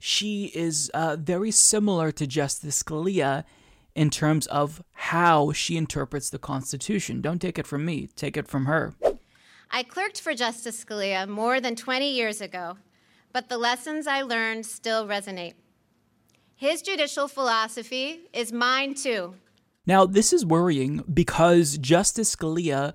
she is uh, very similar to Justice Scalia in terms of how she interprets the Constitution. Don't take it from me, take it from her. I clerked for Justice Scalia more than 20 years ago, but the lessons I learned still resonate. His judicial philosophy is mine too. Now, this is worrying because Justice Scalia